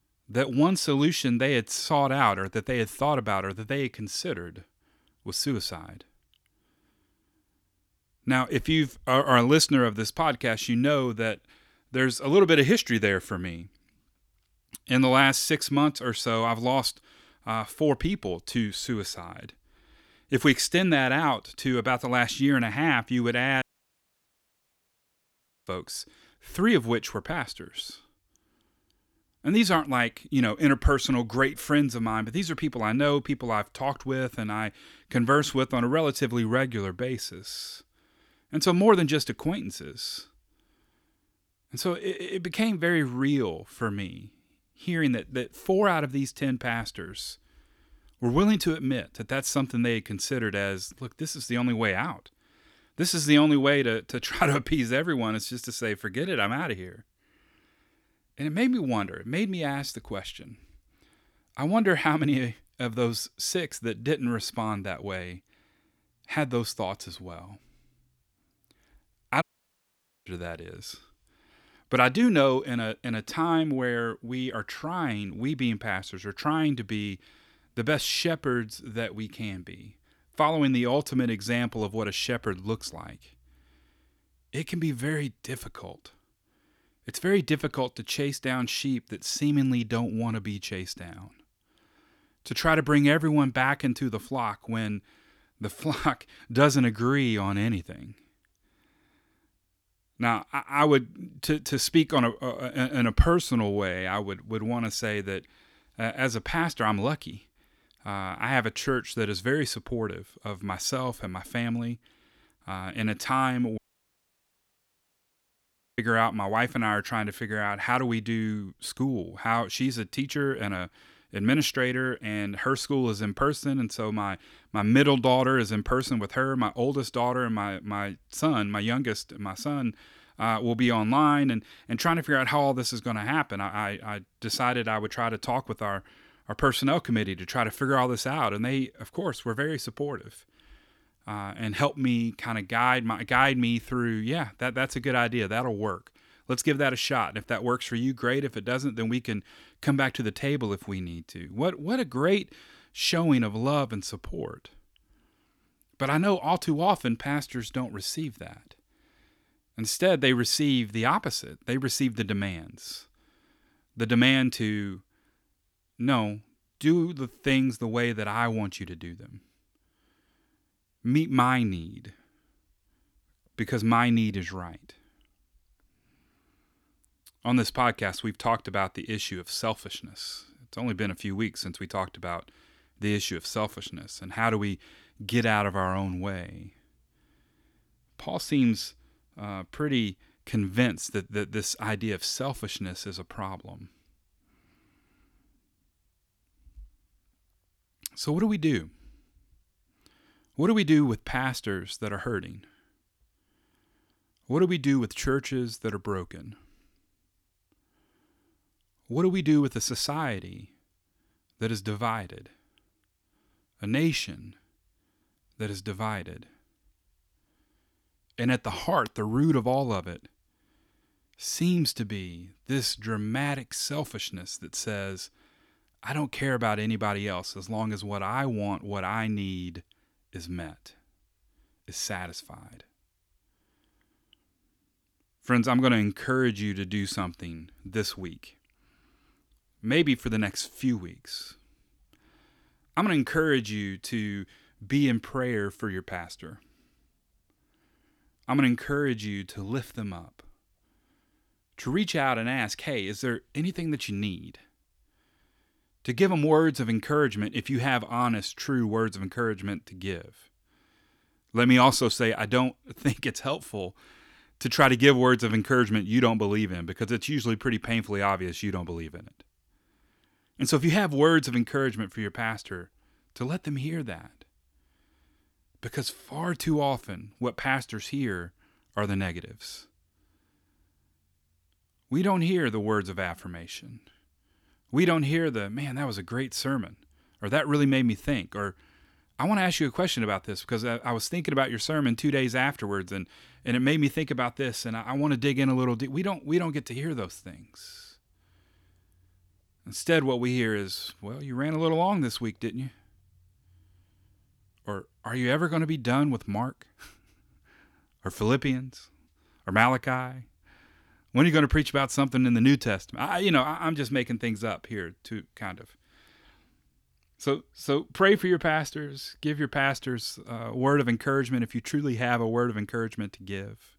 that one solution they had sought out, or that they had thought about, or that they had considered, was suicide. Now, if you are a listener of this podcast, you know that there's a little bit of history there for me in the last six months or so, i've lost uh, four people to suicide. if we extend that out to about the last year and a half, you would add, folks, three of which were pastors. and these aren't like, you know, interpersonal, great friends of mine, but these are people i know, people i've talked with and i converse with on a relatively regular basis. and so more than just acquaintances. and so it, it became very real for me hearing that that four out of these 10 pastors were willing to admit that that's something they had considered as look this is the only way out this is the only way to, to try to appease everyone it's just to say forget it i'm out of here and it made me wonder it made me ask the question i wonder how many of those six that didn't respond that way had those thoughts as well i answer to that is but I do know in a, in a time where we are trying, we being pastors, are trying to be the best shepherds that we can be, following the ultimate example of what a shepherd looks like, it can be very difficult. It's very difficult to chase down sheep that seemingly don't want to be chased down, to try to bring everyone back into the flock when the flock doesn't agree on anything. Now, I, I would to to speak on a, a in a personal way. I would would want to say that uh, as a pastor, I'm lucky. Uh, I have a church that is very supportive of myself and my family uh, in a time where figure out. My wife and I are trying to figure out how do we do school. How she's a teacher and a Administrator and her school is in person, and so my my middle daughter is in person with her. My oldest daughter and my my son, my youngest, and my son uh, will be online and and trying to figure out how all this is going to happen. I I decided I would try to talk with our our personnel committee to try to figure all this out, and they of course were very supportive uh, and helped me kind of guide my guide me through. Yeah, that that's a good idea. That'll work. Let's give that a shot. And if that works for you, great. If it doesn't, then we can come back to the table if we need to. What, what a great showing of love and support. But I know all too often pastors don't receive that. Instead, they receive the opposite they receive the demands the demand to, no, do the things the way that I want you to do them, meet my need, because my need is right. On this podcast, we've talked about the issue of selfishness. It's only been a few weeks since we talked about the issue of selfishness and how do we get out of our own way. Paul seems uh, pretty convinced that, that this idea of selfishness is a problem. So, what do we do? What do we do with pastors that are hurting? What do we do with churches that are broken? What do we do with a society that is divided? A nation that is divided? And at the heart, the root of all of it, seems to be this dramatic selfishness that says, I don't care about anybody else as long as what I want, what I need, is met, is satisfied. Friends, I'm going to encourage you to do something this week. Maybe for the next few weeks. I'm going to encourage you to be in prayer for your pastor. I'm going to encourage you to lift them up, to reach out and ask, hey, is there anything that you need? To give them words of encouragement if you have honest, true words of encouragement to give. Let me also say, I don't think it's helpful to try to give words of encouragement you don't believe in because it's usually pretty painfully obvious you don't believe in it and so if you have words of encouragement for your pastor to let them hear that because far too often what pastors hear are the negatives we don't hear the words of affirmation we don't hear the man that was a great sermon or that really made me think or i want to ask you a question about this because i was thinking about your sermon two days afterwards and, and it made me think about this and i want to dig in a little deep we don't we don't get to hear those things Instead, what we hear is, "Well, you ran a little long this week, didn't you? Or are you ever going to be done with Mark or Philippians or Malachi? When are you going to preach about something in the New Testament?" I, you know, I, I'm just making things up here to kind of. So, so pray for your pastors. Give your pastors a word of encouragement if you truly have a word of encouragement to give.